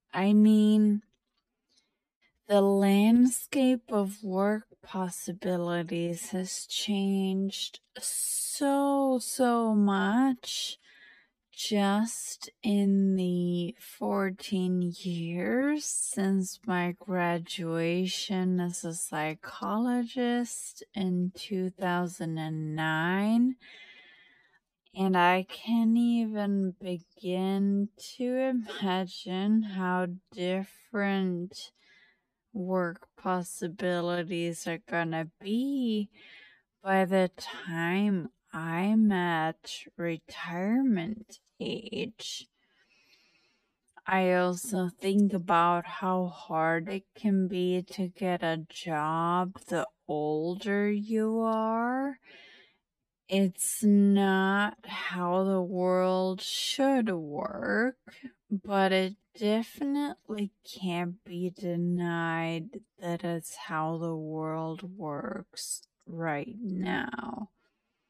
I mean, the landscape of work possibilities has changed so, so much just in the 14 years since my graduation as a psychologist in 2009. And I can't even begin to imagine how different work possibilities are going to be by the time i'm at retirement age i also think about how hard it can be to get a job the older you are it's not how the world should work but it definitely can't be denied that it's how the world works right now